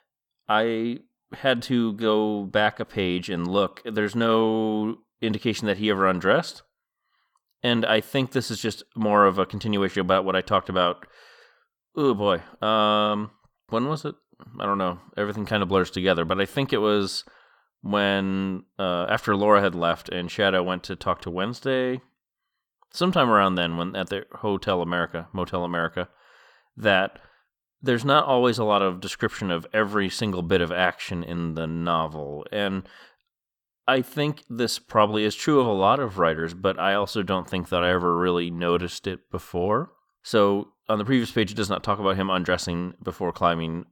I had to go back a page and look. There's no indication that he ever undressed. And I think this is just more of a continuation about what I talked about. Oh boy, um, when was it? I don't know. Everything kind of blurs together, but I think it was when uh, after Laura had left and Shadow went to talk to Wednesday, sometime around then, when at the Hotel America, Motel America, that there's not always a lot of description of every single bit of action in the novel and. I think this probably is true of a lot of writers but I also don't think that I ever really noticed it before. So on the previous page it does not talk about him undressing before climbing